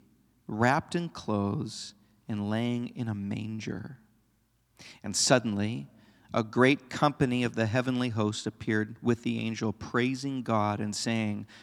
wrapped in clothes and laying in a manger. And suddenly, a great company of the heavenly host appeared with the angel, praising God and saying,